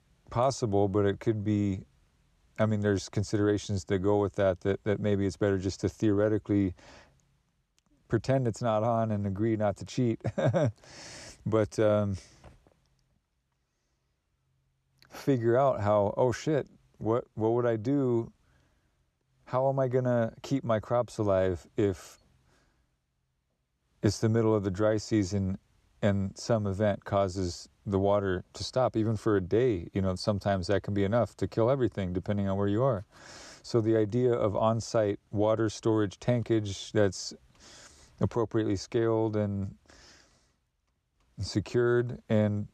possible, but it could be. I mean, there's considerations that go with that that, that maybe it's better just to theoretically pretend it's not on and agree not to cheat but um figure out how oh shit what what would i do how am i going to keep my crops alive if it's the middle of the dry season and some event causes the water to stop even for a day you know sometimes that can be enough to kill everything depending on where you are so the idea of on-site water storage tankage that's appropriately scaled and secured and